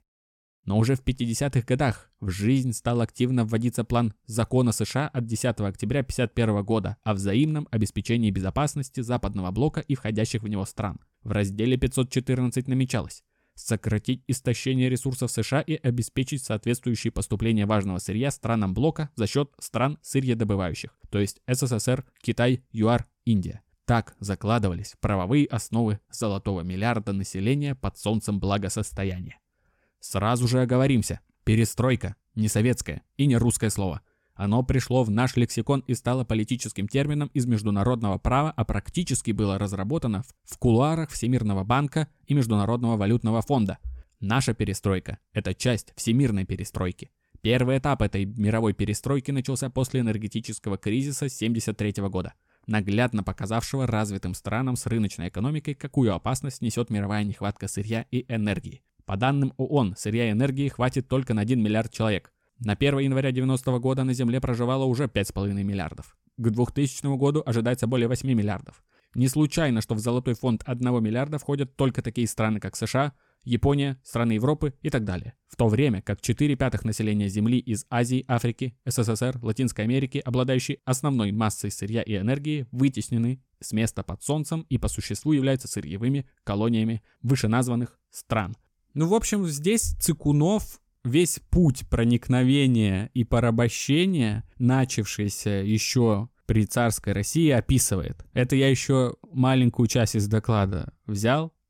Но уже в 50-х годах в жизнь стал активно вводиться план закона США от 10 октября 1951 года о взаимном обеспечении безопасности Западного блока и входящих в него стран. В разделе 514 намечалось сократить истощение ресурсов США и обеспечить соответствующие поступления важного сырья странам блока за счет стран сырьедобывающих, то есть СССР, Китай, ЮАР, Индия. Так закладывались правовые основы золотого миллиарда населения под солнцем благосостояния. Сразу же оговоримся, перестройка не советское и не русское слово – оно пришло в наш лексикон и стало политическим термином из международного права, а практически было разработано в кулуарах Всемирного банка и Международного валютного фонда. Наша перестройка ⁇ это часть Всемирной перестройки. Первый этап этой мировой перестройки начался после энергетического кризиса 1973 года, наглядно показавшего развитым странам с рыночной экономикой, какую опасность несет мировая нехватка сырья и энергии. По данным ООН, сырья и энергии хватит только на 1 миллиард человек. На 1 января 1990 года на Земле проживало уже 5,5 миллиардов. К 2000 году ожидается более 8 миллиардов. Не случайно, что в золотой фонд 1 миллиарда входят только такие страны, как США, Япония, страны Европы и так далее. В то время как 4 пятых населения Земли из Азии, Африки, СССР, Латинской Америки, обладающие основной массой сырья и энергии, вытеснены с места под солнцем и по существу являются сырьевыми колониями вышеназванных стран. Ну, в общем, здесь Цикунов... Весь путь проникновения и порабощения, начавшийся еще при царской России, описывает. Это я еще маленькую часть из доклада взял.